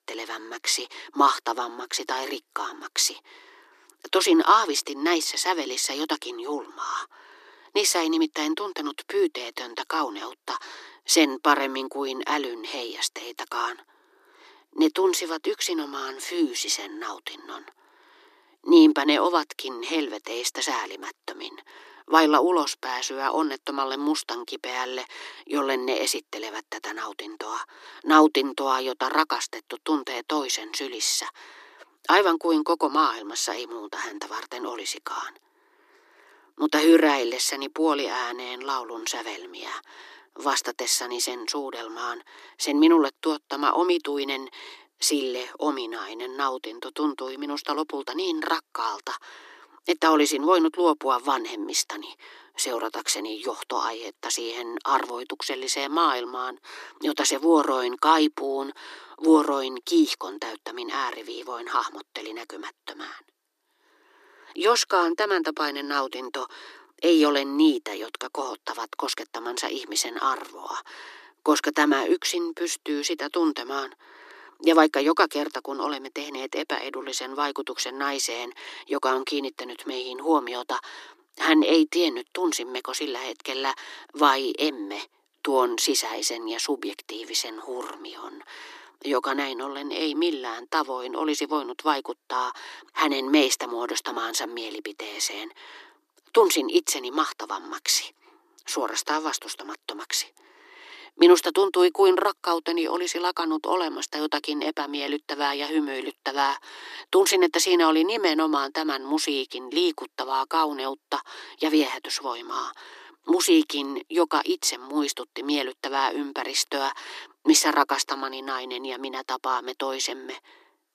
mahtavammaksi tai rikkaammaksi. Tosin aavistin näissä sävelissä jotakin julmaa. Niissä ei nimittäin tuntenut pyyteetöntä kauneutta sen paremmin kuin älyn heijasteitakaan ne tunsivat yksinomaan fyysisen nautinnon niinpä ne ovatkin helveteistä säälimättömin vailla ulospääsyä onnettomalle mustan kipeälle jolle ne esittelevät tätä nautintoa nautintoa jota rakastettu tuntee toisen sylissä aivan kuin koko maailmassa ei muuta häntä varten olisikaan mutta hyräillessäni puoliääneen laulun sävelmiä, vastatessani sen suudelmaan, sen minulle tuottama omituinen, sille ominainen nautinto tuntui minusta lopulta niin rakkaalta, että olisin voinut luopua vanhemmistani seuratakseni johtoaihetta siihen arvoitukselliseen maailmaan, jota se vuoroin kaipuun, vuoroin kiihkon täyttämin ääriviivoin hahmotteli näkymättömään. Joskaan tämän tapainen nautinto ei ole niitä, jotka kohottavat koskettamansa ihmisen arvoa, koska tämä yksin pystyy sitä tuntemaan, ja vaikka joka kerta kun olemme tehneet epäedullisen vaikutuksen naiseen, joka on kiinnittänyt meihin huomiota, hän ei tiennyt tunsimmeko sillä hetkellä vai emme tuon sisäisen ja subjektiivisen hurmion joka näin ollen ei millään tavoin olisi voinut vaikuttaa hänen meistä muodostamaansa mielipiteeseen. Tunsin itseni mahtavammaksi, suorastaan vastustamattomaksi. Minusta tuntui kuin rakkauteni olisi lakanut olemasta jotakin epämiellyttävää ja hymyilyttävää. Tunsin, että siinä oli nimenomaan tämän musiikin liikuttavaa kauneutta ja viehätysvoimaa. Musiikin, joka itse muistutti miellyttävää ympäristöä, missä rakastamani nainen ja minä tapaamme toisemme,